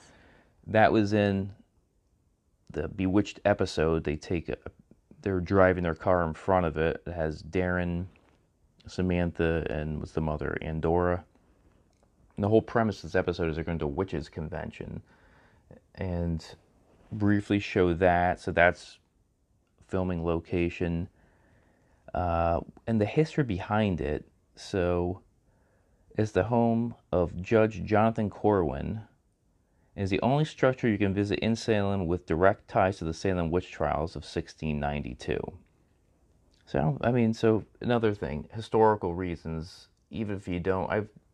That was in the Bewitched episode. They take a, they're driving their car in front of it. It has Darren, Samantha, and what's the mother? Andora. And the whole premise of this episode is they're going to witches convention. And briefly show that, so that's filming location uh, and the history behind it so it's the home of judge jonathan corwin is the only structure you can visit in salem with direct ties to the salem witch trials of 1692 so i mean so another thing historical reasons even if you don't i've